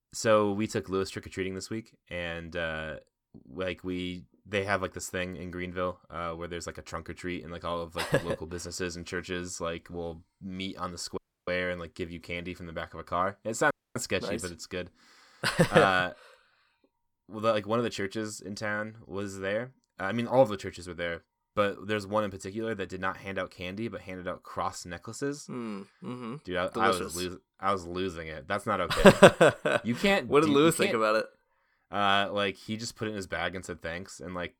so we took lewis trick-or-treating this week and uh, like we they have like this thing in Greenville uh, where there's like a trunk or treat and like all of the like, local businesses and churches like will meet on the square and like give you candy from the back of a car. It sounds sketchy, nice. but it's good. Uh, well, like one of the churches in town was there. I mean, all of the churches were there, but there's one in particular that did not hand out candy, but handed out cross necklaces. Mm-hmm. Dude, I, I, was lo- I was losing it. That's not OK. you can't. What did do- Lewis think about it? Uh, like he just put it in his bag and said thanks, and like